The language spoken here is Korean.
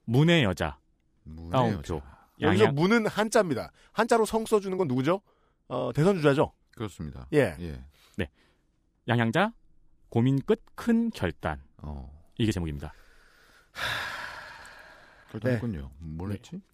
문의 여자. 다운표. 여기 문은 한자입니다. 한자로 성 써주는 건 누구죠? 어, 대선 주자죠. 그렇습니다. 예. 예. 네, 양양자 고민 끝큰 결단. 어. 이게 제목입니다. 하... 결단했군요. 네. 몰랐지? 네. 네.